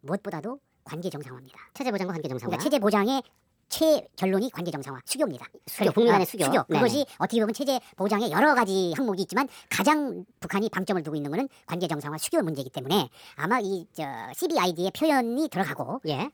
무엇보다도 관계 정상화입니다. 체제 보장과 관계 정상화. 그러니까 체제 보장의 최 결론이 관계 정상화, 수교입니다. 수교, 네. 북미 간의 수교. 수교. 그것이 네네. 어떻게 보면 체제 보장의 여러 가지 항목이 있지만 가장. 북한이 방점을 두고 있는 것은 관계 정상화 수교 문제이기 때문에 아마 이저 CBI D의 표현이 들어가고 예.